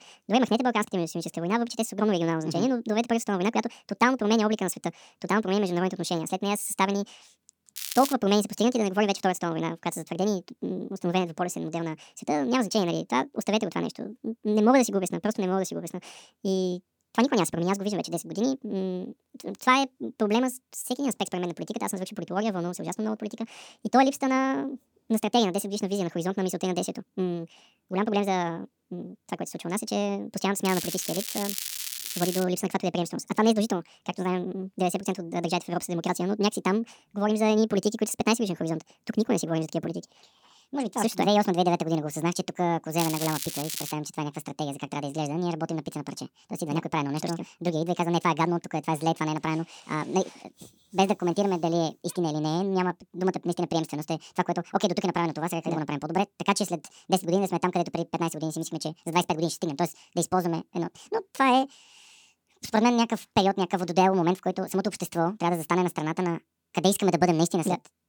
Добре, махнете Балканската и война, въпреки те са с огромно регионално значение, mm-hmm. но доведете първата световна война, която тотално променя облика на света, тотално променя международните отношения. След нея са съставени толкова промени са постигнати, да не говорим вече втората столна война, в която са затвърдени и установен едвополесен модел на света. Няма значение, нали? Това, оставете го това нещо. Не мога да си го обясна. Просто не мога да си го обясна. И това никога няма се промени. Аз го виждам вече 10 години. Това е проблема с всеки един аспект според мен на политиката. Аз съм завършил политология, вълнувам се ужасно много от политика. И то е липсата на на стратегия, на 10 годишна визия, на хоризонт на мисълта и на действието. М-м, голям проблем за това, което се случва у нас е, че постоянната смяна на политическия елит а, води до липса на каквато и да е преемственост, А това не е издължително. Както знаем, 90% от държавите в Европа са демокрация, но някакси там говорим за едни политики, които са с 15 годишен хоризонт. Тук никога не си говорим за такива политики. Може би това Същото 2008-2009 година го осъзнах, че тук ако вземем една голяма пица и си представим, че това е някаква стратегия за как трябва да изглежда, ние работим на пица на парче. Тоест идва да. някой правилно нещо, другия идва и казва, не, това е гадно, тук е, това е зле, това не е направено. А, нали... Без да коментираме дали е истина или не няма думата наистина приемственост е това, което окей до тук е направено това, сега как да. да го направим по-добре, така че след 10 години да сме там, където преди 15 години си мислихме, че за 25 години ще стигнем, т.е. да използваме едно, но това е според мен някакъв период, някакъв вододел момент, в който самото общество трябва да застане на страната на къде искаме да бъдем наистина след. Да.